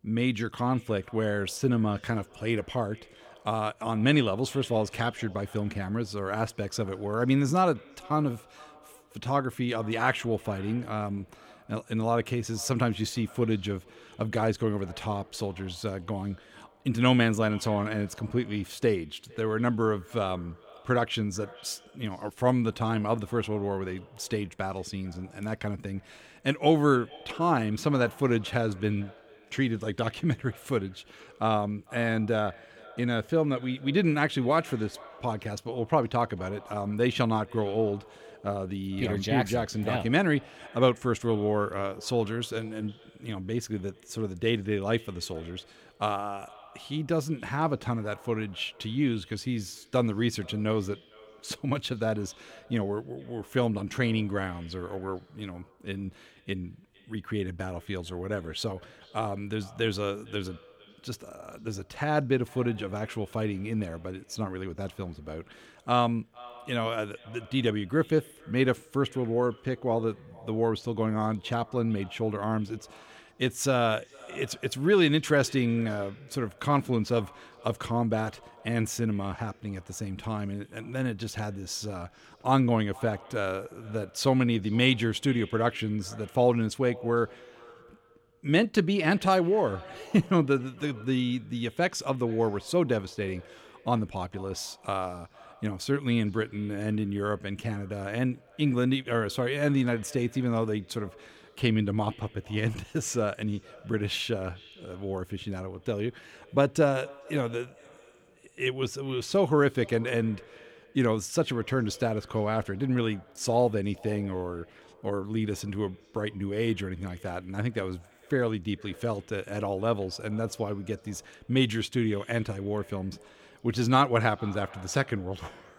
major conflict where cinema kind of played a part, uh, on many levels. First of all, it was captured by film cameras or aspects of it were. I mean, there's not a ton of photography of the actual fighting. Um in a lot of cases, sometimes you see footage of, of guys going over the top, soldiers uh, going into no man's land, and so on, and it's completely staged. There were a number of um, productions that you know are from the time of the first world war where they staged battle scenes and, and that kind of thing. And over time, some of that footage has been treated like documentary footage. Um, and uh, in a film that we we didn't actually watch for this podcast but we'll probably talk about it um, they shall not grow old uh the Peter um, jackson. Peter jackson documentary yeah. about first world war uh, soldiers and and you know basically that sort of the day-to-day life of the soldiers uh, he doesn't have a ton of that footage to use because he's done the research and knows that so much of that is you know we're, we're filmed on training grounds or, or we're you know in in recreated battlefields or whatever so um, there's there's a there's a just uh, there's a tad bit of footage of actual fighting in there but it's not really what that film's about um you know uh, the, the D.W. Griffith made a first world war pick while the the war was still going on Chaplin made shoulder arms it's it's uh it's it's really an interesting uh, sort of confluence of of combat and cinema happening at the same time and, and then it just had this uh ongoing effect uh that so many of the major studio productions that followed in its wake were meant to be anti war you know the, the the the effects of the war were so devastating on the populace uh you know certainly in Britain and in Europe and Canada and England or sorry and the United States even though they sort of came into mop up at the end as uh, any british uh, war aficionado will tell you but uh you know the it was it was so horrific and and you know such a return to status quo after it didn't really solve anything or or lead us into a bright new age or anything like that and I think that was Fairly deeply felt at, at all levels. And that's why we get these major studio anti war films, which is not what happens after the Second World War.